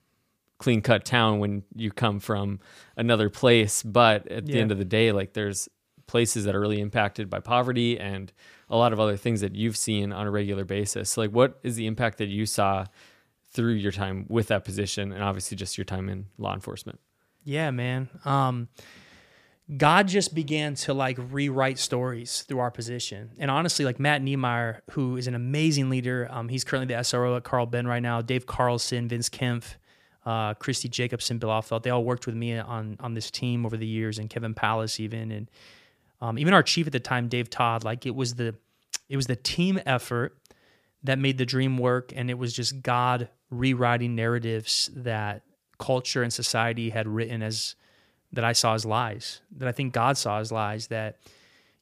clean cut town when you come from another place but at yeah. the end of the day like there's places that are really impacted by poverty and a lot of other things that you've seen on a regular basis so, like what is the impact that you saw through your time with that position and obviously just your time in law enforcement yeah man um God just began to like rewrite stories through our position, and honestly, like Matt Niemeyer, who is an amazing leader, um, he's currently the SRO at Carl Ben right now. Dave Carlson, Vince Kemp, uh, Christy Jacobson, Bill Offelt—they all worked with me on on this team over the years, and Kevin Palace even, and um, even our chief at the time, Dave Todd. Like it was the it was the team effort that made the dream work, and it was just God rewriting narratives that culture and society had written as. That I saw as lies. That I think God saw as lies. That